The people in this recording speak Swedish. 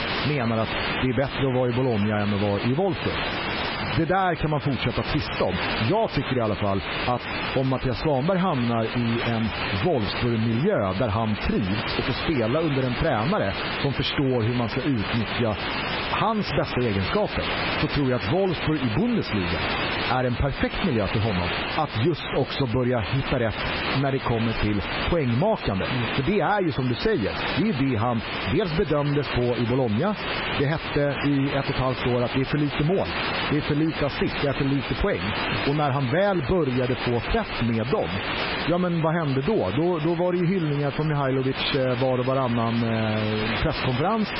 menar att det är bättre att vara i Bologna än att vara i Wolfsburg. Det där kan man fortsätta tvista om. Jag tycker i alla fall att om Mattias Svanberg hamnar i en Wolfsburg-miljö där han trivs och får spela under en tränare som förstår hur man ska utnyttja hans bästa egenskaper, så tror jag att Wolfsburg i Bundesliga är en perfekt miljö för honom att just också börja hitta rätt när det kommer till poängmakande. Mm. För det är ju som du säger, det är ju det han dels bedömdes på i Bologna. Det hette i ett och ett halvt år att det är för lite mål. Det är för lite sist det är för lite poäng. Och när han väl började få träff med dem, ja men vad hände då? Då, då var det ju hyllningar från Mihailovic var och varannan presskonferens.